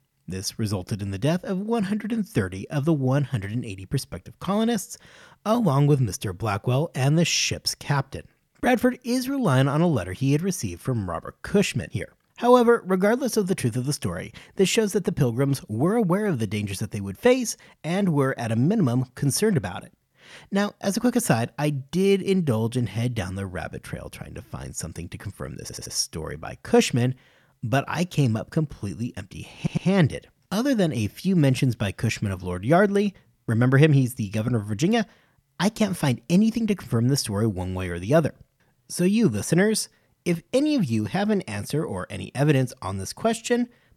This resulted in the death of 130 of the 180 prospective colonists, along with Mr. Blackwell and the ship's captain. Bradford is relying on a letter he had received from Robert Cushman here. However, regardless of the truth of the story, this shows that the pilgrims were aware of the dangers that they would face and were at a minimum concerned about it. Now, as a quick aside, I did indulge and head down the rabbit trail trying to find something to confirm this story by Cushman, but I came up completely empty-handed. Other than a few mentions by Cushman of Lord Yardley, remember him, he's the governor of Virginia, I can't find anything to confirm the story one way or the other. So, you listeners, if any of you have an answer or any evidence on this question,